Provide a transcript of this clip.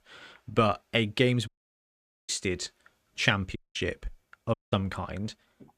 But a Games hosted championship of some kind,